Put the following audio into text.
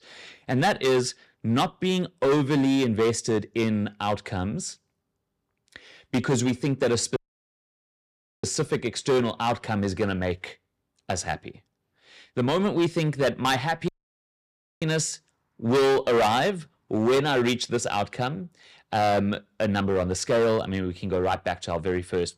and that is not being overly invested in outcomes, because we think that a specific external outcome is going to make us happy. The moment we think that my happiness will arrive when I reach this outcome, um, a number on the scale—I mean, we can go right back to our very first